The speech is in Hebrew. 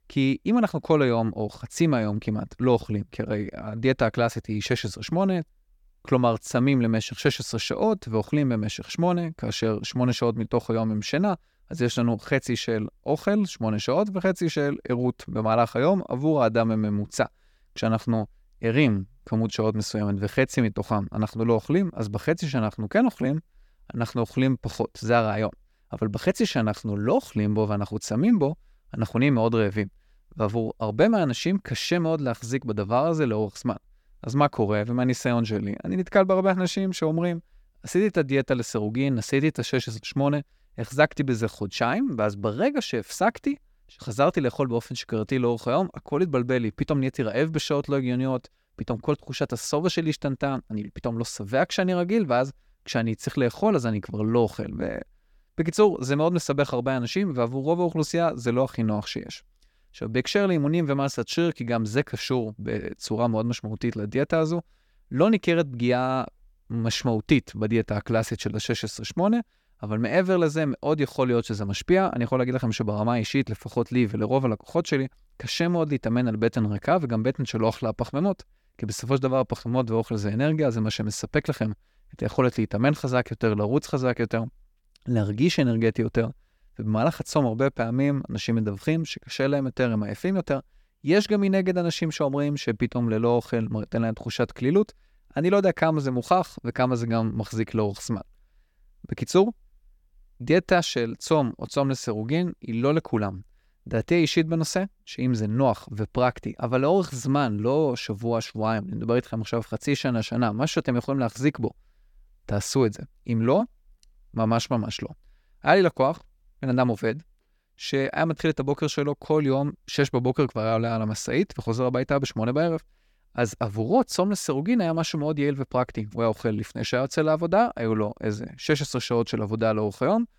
כי אם אנחנו כל היום, או חצי מהיום כמעט, לא אוכלים, כי הרי הדיאטה הקלאסית היא 16-8, כלומר צמים למשך 16 שעות ואוכלים במשך 8, כאשר 8 שעות מתוך היום הם שינה, אז יש לנו חצי של אוכל, שמונה שעות, וחצי של ערות במהלך היום עבור האדם הממוצע. כשאנחנו ערים כמות שעות מסוימת וחצי מתוכם אנחנו לא אוכלים, אז בחצי שאנחנו כן אוכלים, אנחנו אוכלים פחות, זה הרעיון. אבל בחצי שאנחנו לא אוכלים בו ואנחנו צמים בו, אנחנו נהיים מאוד רעבים. ועבור הרבה מהאנשים קשה מאוד להחזיק בדבר הזה לאורך זמן. אז מה קורה, ומהניסיון שלי, אני נתקל בהרבה אנשים שאומרים, עשיתי את הדיאטה לסירוגין, עשיתי את ה-16-8, החזקתי בזה חודשיים, ואז ברגע שהפסקתי, כשחזרתי לאכול באופן שקרתי לאורך היום, הכל התבלבל לי, פתאום נהייתי רעב בשעות לא הגיוניות, פתאום כל תחושת הסובה שלי השתנתה, אני פתאום לא שבע כשאני רגיל, ואז כשאני צריך לאכול, אז אני כבר לא אוכל. ו... בקיצור, זה מאוד מסבך הרבה אנשים, ועבור רוב האוכלוסייה זה לא הכי נוח שיש. עכשיו, בהקשר לאימונים ומסת שריר, כי גם זה קשור בצורה מאוד משמעותית לדיאטה הזו, לא ניכרת פגיעה משמעותית בדיאטה הקלא� אבל מעבר לזה, מאוד יכול להיות שזה משפיע. אני יכול להגיד לכם שברמה האישית, לפחות לי ולרוב הלקוחות שלי, קשה מאוד להתאמן על בטן ריקה, וגם בטן שלא אוכלה פחמימות, כי בסופו של דבר פחמימות ואוכל זה אנרגיה, זה מה שמספק לכם את היכולת להתאמן חזק יותר, לרוץ חזק יותר, להרגיש אנרגטי יותר, ובמהלך הצום הרבה פעמים אנשים מדווחים שקשה להם יותר, הם עייפים יותר. יש גם מנגד אנשים שאומרים שפתאום ללא אוכל אין להם תחושת כלילות, אני לא יודע כמה זה מוכח וכמה זה גם מחזיק לאורך זמן. בקיצור, דיאטה של צום או צום לסירוגין היא לא לכולם. דעתי האישית בנושא, שאם זה נוח ופרקטי, אבל לאורך זמן, לא שבוע-שבועיים, אני מדבר איתכם עכשיו חצי שנה-שנה, מה שאתם יכולים להחזיק בו, תעשו את זה. אם לא, ממש ממש לא. היה לי לקוח, בן אדם עובד, שהיה מתחיל את הבוקר שלו כל יום, שש בבוקר כבר היה עולה על המשאית וחוזר הביתה בשמונה בערב. אז עבורו צום לסירוגין היה משהו מאוד יעיל ופרקטי. הוא היה אוכל לפני שהיה יוצא לעבודה, היו לו איזה 16 שעות של עבודה לאורך היום,